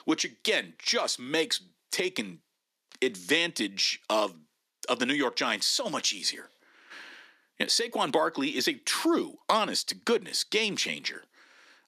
which again just makes taking advantage of of the New York Giants so much easier. You know, Saquon Barkley is a true, honest to goodness game changer.